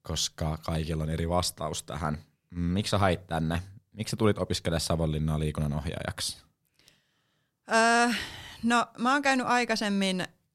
koska kaikilla on eri vastaus tähän, miksi sä hait tänne? Miksi sä tulit opiskelemaan Savonlinnaa liikunnan ohjaajaksi? Öö, no, mä oon käynyt aikaisemmin